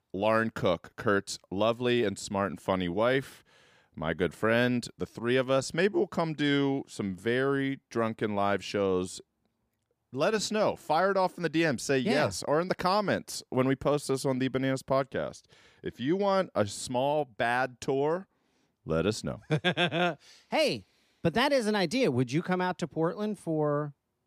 Lauren Cook, Kurt's lovely and smart and funny wife, my good friend, the three of us? Maybe we'll come do some very drunken live shows. Let us know. Fire it off in the DM. Say yeah. yes or in the comments when we post this on the Bananas Podcast. If you want a small, bad tour, let us know. hey, but that is an idea. Would you come out to Portland for.